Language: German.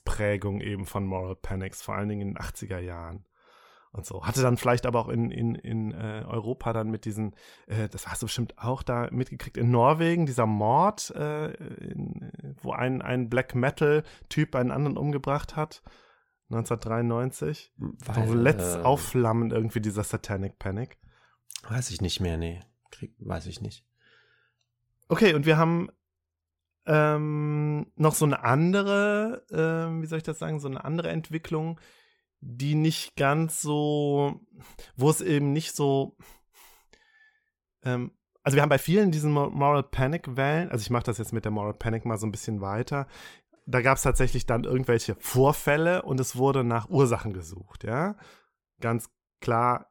eben von Moral Panics, vor allen Dingen in den 80er Jahren. Und so, hatte dann vielleicht aber auch in, in, in äh, Europa dann mit diesen, äh, das hast du bestimmt auch da mitgekriegt, in Norwegen, dieser Mord, äh, in, wo ein, ein Black Metal-Typ einen anderen umgebracht hat, 1993. let's Aufflammen irgendwie dieser Satanic Panic. Weiß ich nicht mehr, nee, Krieg, weiß ich nicht. Okay, und wir haben ähm, noch so eine andere, äh, wie soll ich das sagen, so eine andere Entwicklung die nicht ganz so, wo es eben nicht so, ähm, also wir haben bei vielen diesen Moral-Panic-Wellen, also ich mache das jetzt mit der Moral-Panic mal so ein bisschen weiter. Da gab es tatsächlich dann irgendwelche Vorfälle und es wurde nach Ursachen gesucht. Ja, ganz klar